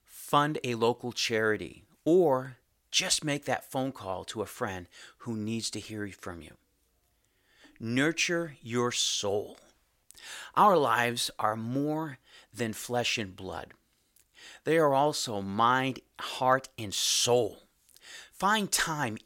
fund a local charity, or just make that phone call to a friend who needs to hear from you. Nurture your soul. Our lives are more than flesh and blood, they are also mind, heart, and soul. Find time